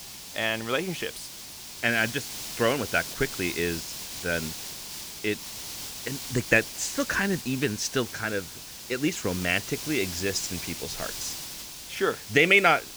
and relationships. And I just throw in with that quickly is then and like that, still kind of, even still kind of, at least romantically, exists in people's hearts. Sure, they may not.